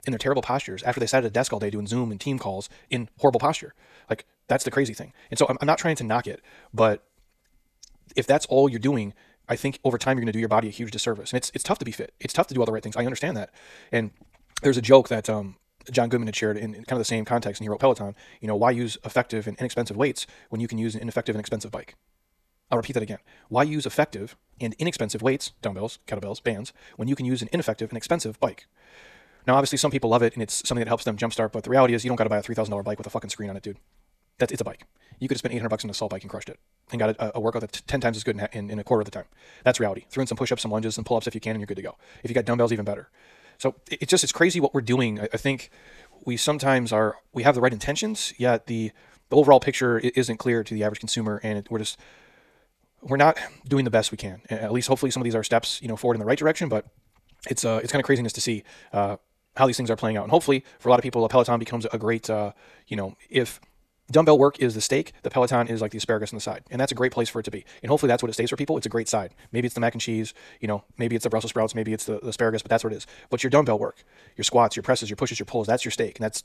in their terrible postures after they sat at a desk all day doing Zoom and team calls in horrible posture. Like, that's the crazy thing. And so I'm, I'm not trying to knock it, but if that's all you're doing, I think over time you're going to do your body a huge disservice. And it's it's tough to be fit, it's tough to do all the right things. I understand that. And there's a joke that um, John Goodman had shared in, in kind of the same context. And he wrote Peloton, you know, why use effective and inexpensive weights when you can use an ineffective and expensive bike? I'll repeat that again. Why use effective and inexpensive weights—dumbbells, kettlebells, bands—when you can use an ineffective and expensive bike? Now, obviously, some people love it, and it's something that helps them jumpstart. But the reality is, you don't gotta buy a $3,000 bike with a fucking screen on it, dude. That's—it's a bike. You could have spent 800 bucks on a salt bike and crushed it, and got a, a workout that's t- 10 times as good in, in, in a quarter of the time that's reality throw in some push-ups some lunges some pull-ups if you can and you're good to go if you got dumbbells even better so it's it just it's crazy what we're doing I, I think we sometimes are we have the right intentions yet the the overall picture isn't clear to the average consumer and it, we're just we're not doing the best we can at least hopefully some of these are steps you know forward in the right direction but it's uh it's kind of craziness to see uh, how these things are playing out. And hopefully for a lot of people a Peloton becomes a great uh you know, if dumbbell work is the steak, the Peloton is like the asparagus on the side. And that's a great place for it to be. And hopefully that's what it stays for people. It's a great side. Maybe it's the mac and cheese, you know, maybe it's the Brussels sprouts, maybe it's the, the asparagus, but that's what it is. But your dumbbell work. Your squats, your presses, your pushes, your pulls—that's your stake, and that's